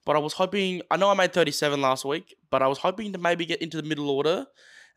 But I was hoping. I know I made 37 last week, but I was hoping to maybe get into the middle order,